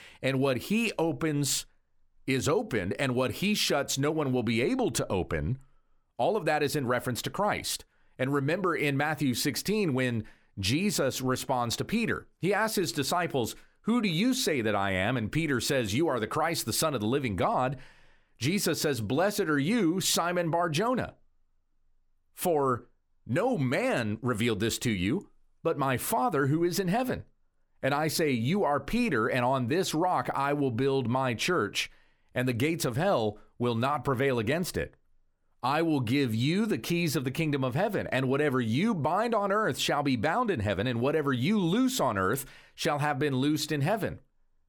and what he opens is opened and what he shuts no one will be able to open. All of that is in reference to Christ. And remember in Matthew 16, when Jesus responds to Peter, he asks his disciples, Who do you say that I am? And Peter says, You are the Christ, the Son of the living God. Jesus says, Blessed are you, Simon Bar Jonah. For no man revealed this to you, but my Father who is in heaven. And I say, You are Peter, and on this rock I will build my church, and the gates of hell will not prevail against it. I will give you the keys of the kingdom of heaven, and whatever you bind on earth shall be bound in heaven, and whatever you loose on earth shall have been loosed in heaven.